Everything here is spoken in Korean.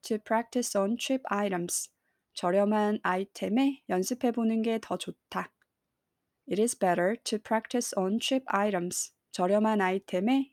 아이템에 연습해 보는 게더 좋다. 저렴한 아이템에